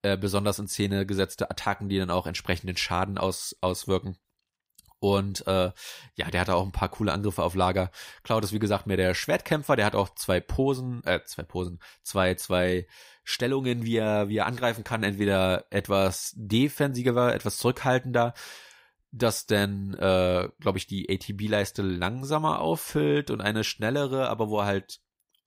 besonders in Szene gesetzte Attacken, die dann auch entsprechenden Schaden aus- auswirken und äh, ja, der hat auch ein paar coole Angriffe auf Lager. Klaus ist wie gesagt mehr der Schwertkämpfer. Der hat auch zwei Posen, äh, zwei Posen, zwei zwei Stellungen, wie er wie er angreifen kann. Entweder etwas defensiver, etwas zurückhaltender, das dann äh, glaube ich die ATB-Leiste langsamer auffüllt und eine schnellere, aber wo er halt